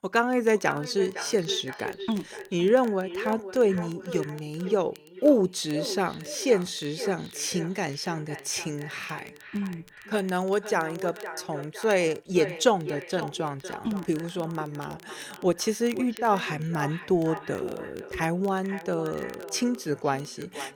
我刚刚一直在讲的是现实感，嗯，你认为他对你有没有物质上、现实上、情感上的侵害？嗯，可能我讲一个从最严重的症状讲、嗯，比如说妈妈，我其实遇到还蛮多的台湾的亲子关系